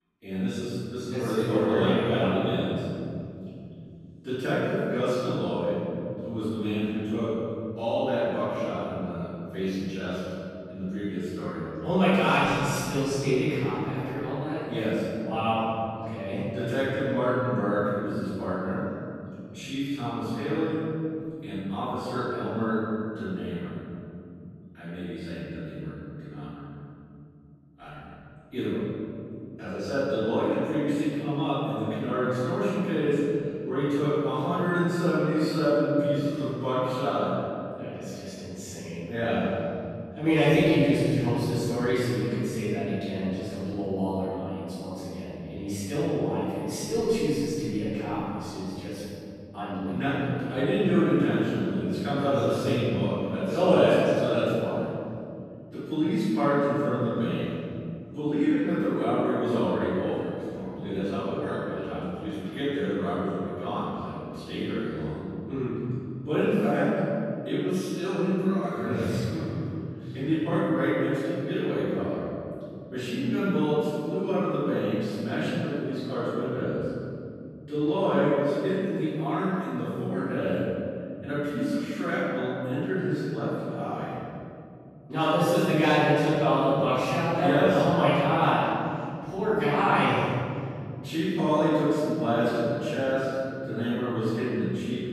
And this is, this is this where is the overlap kind of yep. begins. Detective Gus Deloy, who was the man who took all that buckshot in the face and chest in the previous story. Oh my God, he still stayed a cop after all that? Yes. Wow. Okay. Detective Martin Burke, who was his partner, Chief Thomas Haley, and Officer Elmer Denamer. I may be saying Denamer, Denamer. I don't know. Either way, as I said, Deloitte had previously come up in the Kennard extortion case where he took 177 pieces of buckshot. That is just insane. Yeah. I mean, I think you just chose this story, so you could say that again just to blow all our minds once again. And he's still alive and still chooses to be a cop. It was just. It was just Unbelievable Not, to me. I didn't do it intentionally. This comes out of the same book. That's, oh, so that's, that's so. That's why. The police parked in front of the bank, believing that the robbery was already over. Because normally that's how they work. By the time the police would get there, the robbers would be gone because they don't stay very long. Mm-hmm. But in fact, it was still in progress, and they parked right next to the getaway car. Machine gun bullets flew out of the bank, smashing the police car's windows. Deloy was hit in the arm and the forehead and a piece of shrapnel entered his left eye. Now this is the guy that took all the buckshot that was yes. Oh my god. Poor guy. Chief Hawley took some glass to the chest. Denamer was hit in the cheek